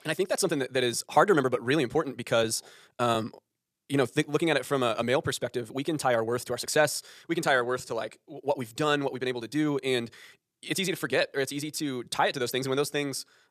and i think that's something that, that is hard to remember but really important because um you know th- looking at it from a, a male perspective we can tie our worth to our success we can tie our worth to like w- what we've done what we've been able to do and it's easy to forget or it's easy to tie it to those things and when those things